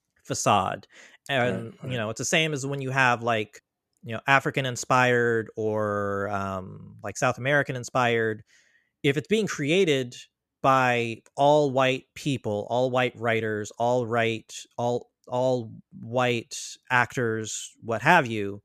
facade and mm-hmm. you know it's the same as when you have like you know african inspired or um, like south american inspired if it's being created by all white people all white writers all right all all white actors what have you